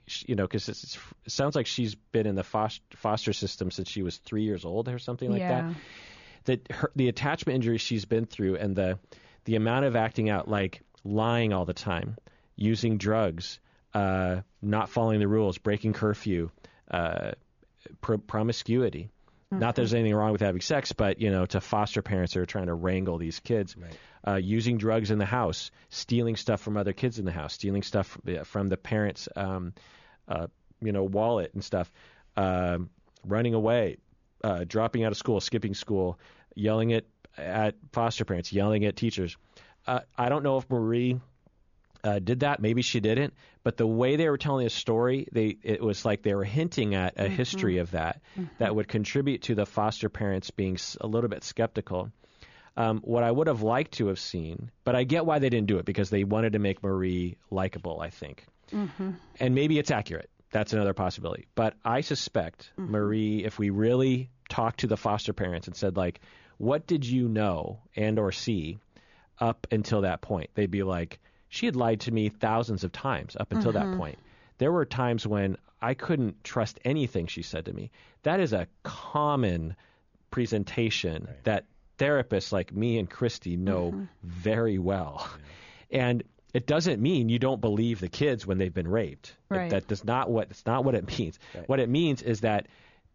you know, because it sounds like she's been in the foster system since she was three years old, or something like yeah. that. That her, the attachment injuries she's been through, and the the amount of acting out, like lying all the time, using drugs. Uh, not following the rules, breaking curfew, uh, pro- promiscuity, mm-hmm. not that there 's anything wrong with having sex, but you know to foster parents who are trying to wrangle these kids, right. uh, using drugs in the house, stealing stuff from other kids in the house, stealing stuff from, yeah, from the parents um, uh, you know, wallet and stuff, uh, running away, uh, dropping out of school, skipping school, yelling it at foster parents, yelling at teachers uh, i don 't know if Marie. Uh, did that maybe she didn't but the way they were telling a story they, it was like they were hinting at a mm-hmm. history of that mm-hmm. that would contribute to the foster parents being s- a little bit skeptical um, what i would have liked to have seen but i get why they didn't do it because they wanted to make marie likable i think mm-hmm. and maybe it's accurate that's another possibility but i suspect mm-hmm. marie if we really talked to the foster parents and said like what did you know and or see up until that point they'd be like she had lied to me thousands of times up until mm-hmm. that point. There were times when i couldn 't trust anything she said to me that is a common presentation right. that therapists like me and Christy know mm-hmm. very well yeah. and it doesn 't mean you don 't believe the kids when they 've been raped right. it, that not what that 's not what it means. Right. What it means is that